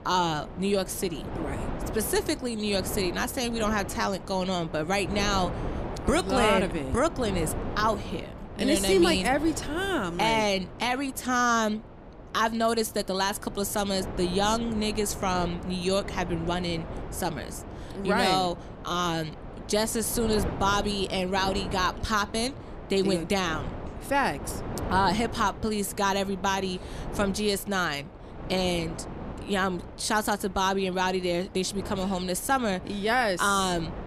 uh new york city right specifically new york city not saying we don't have talent going on but right now brooklyn, of it. brooklyn is out here and you know it seems I mean? like every time like- and every time I've noticed that the last couple of summers, the young niggas from New York have been running summers. Right. You Run. know, um, just as soon as Bobby and Rowdy got popping, they went mm. down. Facts. Uh, hip hop police got everybody from GS nine, and yeah, um, shouts out to Bobby and Rowdy. There, they should be coming home this summer. Yes. Um.